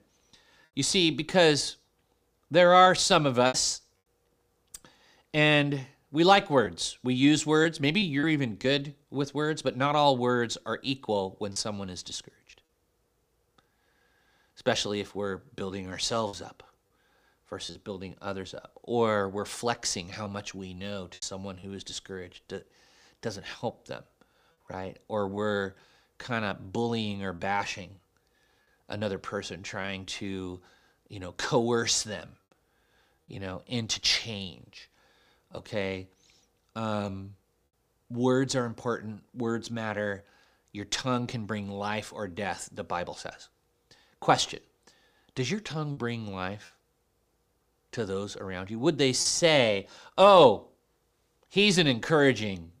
you see because there are some of us and we like words we use words maybe you're even good with words but not all words are equal when someone is discouraged especially if we're building ourselves up versus building others up or we're flexing how much we know to someone who is discouraged that doesn't help them right or we're kind of bullying or bashing Another person trying to, you know, coerce them, you know, into change. Okay. Um, words are important. Words matter. Your tongue can bring life or death, the Bible says. Question Does your tongue bring life to those around you? Would they say, oh, he's an encouraging,